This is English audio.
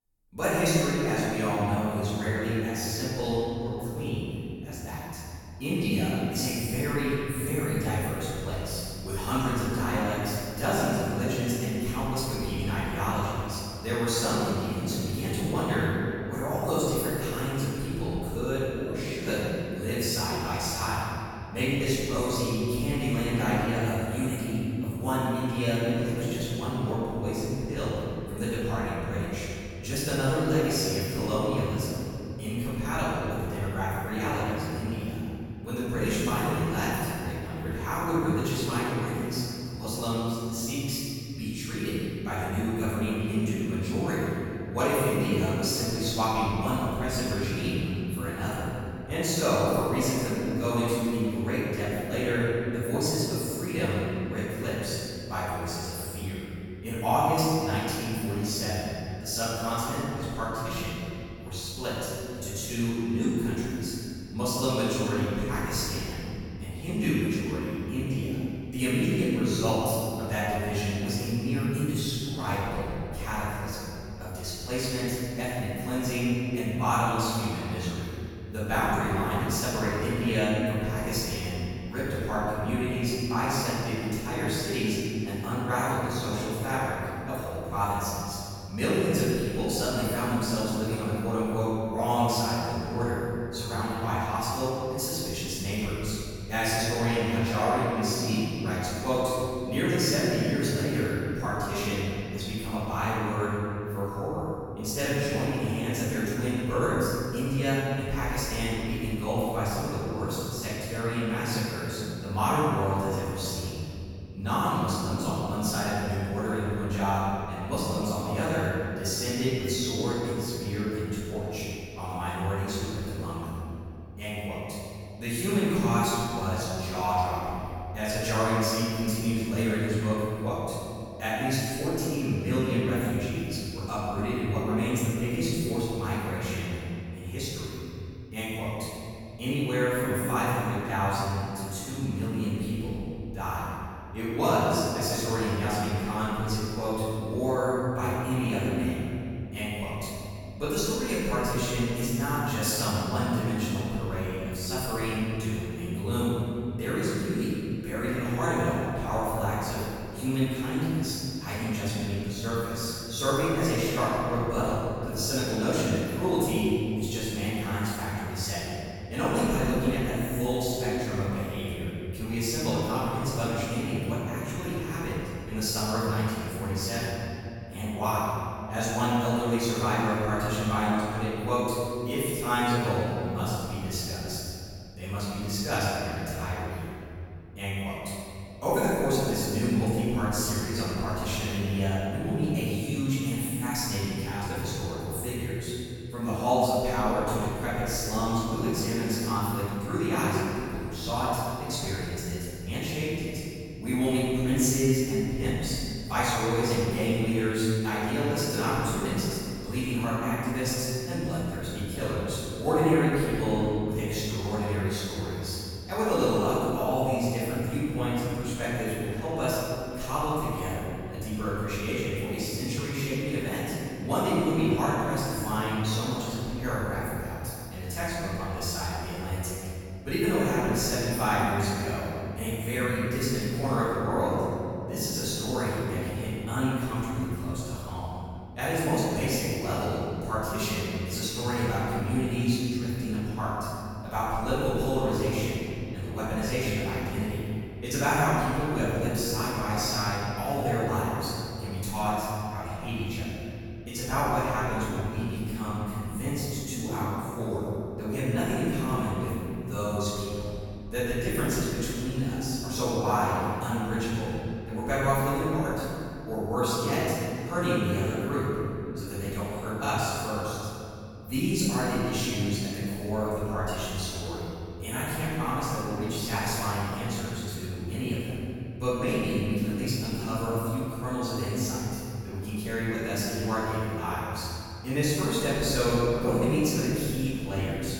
But history, as we all know, is rarely as simple or clean as that india is a very very diverse place with hundreds of dialects dozens of religions and countless competing ideologies there were some indians who began to wonder whether all those different kinds of people could or should live side by side maybe this rosy candyland idea of unity of one india maybe that was just one more poison pill from the departing british just another legacy of colonialism incompatible with the demographic realities of india when the British finally left, they wondered how would religious minorities, the Muslims, the Sikhs, be treated by the new governing Hindu majority? What if India was simply swapping one oppressive regime for another? And so, for reasons that we will go into in great depth later, the voices of freedom were eclipsed by voices of fear. In August 1947, the subcontinent was partitioned or split into two new countries. Muslim majority Pakistan and Hindu majority India. The immediate result of that division was a near indescribable cataclysm of displacement, ethnic cleansing, and bottomless human misery. The boundary line that separated India from Pakistan ripped apart communities, bisected entire cities, and unraveled the social fabric of whole provinces. Millions of people suddenly found themselves living on the quote unquote wrong side of the border. Surrounded by hostile and suspicious neighbors. As historian Hajari Nisid writes quote, Nearly seventy years later, partition has become a byword for horror. Instead of joining hands at their twinned births, India and Pakistan would be engulfed by some of the worst sectarian massacres the modern world has ever seen. Non Muslims on one side of the new border in the Punjab, and Muslims on the other, descended with sword and spear and torch on the minorities who lived among them." End quote. The human cost was jaw dropping. As Hajari Naseed continues later in his book, quote, "At least fourteen million refugees were uprooted in what remains the biggest forced migration in history." End quote. Anywhere from five hundred thousand to two million people died. It was, as historian Yasmin Khan puts it, quote, "war by any other name." End quote. But the story of partition is not just some one dimensional parade of suffering, doom, and gloom. There is beauty buried in the heart of it all, powerful acts of human kindness hiding just beneath the surface, serving as a sharp rebuttal to the cynical notion that cruelty is just mankind's factory setting. And only by looking at that full spectrum of behavior can we assemble a comprehensive understanding of what actually happened in the summer of 1947 and why. As one elderly survivor of partition violence put it, quote, if times of old must be discussed, they must be discussed in their entirety, end quote. Over the course of this new multi-part series on the partition of India, we will meet a huge and fascinating cast of historical figures. From the halls of power to decrepit slums, we'll examine this conflict through the eyes of the people who saw it, experienced it, and shaped it. We will meet princes and pimps, Viceroys and gang leaders, idealists and opportunists, bleeding heart activists and bloodthirsty killers, ordinary people with extraordinary stories. And with a little luck, all these different viewpoints and perspectives will help us cobble together a deeper appreciation for a century shaping event, one that you would be hard pressed to find so much as a paragraph about in a textbook on this side of the Atlantic. But even though it happened 75 years ago in a very distant corner of the world, this is a story that can hit uncomfortably close to home. At its most basic level, partition is a story about communities drifting apart, about political polarization and the weaponization of identity. It's about how people who have lived side by side all their lives can be taught how to hate each other. It's about what happens when we become convinced to our core that we have nothing in common with those people, that the differences between us are so wide and unbridgeable. That we're better off living apart, or worse yet, hurting the other group so that they don't hurt us first. These are the issues at the core of the partition story, and I can't promise that we'll reach satisfying answers to any of them. But maybe we can at least uncover a few kernels of insight that we can carry with us into our daily lives. In this first episode, we're going to meet some of the key players